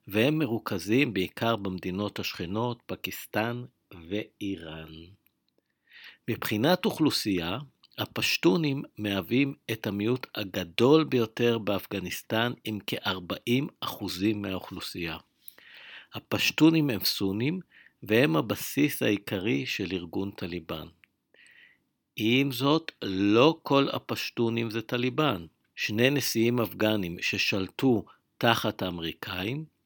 והם מרוכזים בעיקר במדינות השכנות פקיסטן ואיראן. מבחינת אוכלוסייה, הפשטונים מהווים את המיעוט הגדול ביותר באפגניסטן עם כ-40% מהאוכלוסייה. הפשטונים הם סונים והם הבסיס העיקרי של ארגון טליבן. עם זאת, לא כל הפשטונים זה טליבן. שני נשיאים אפגנים ששלטו תחת האמריקאים,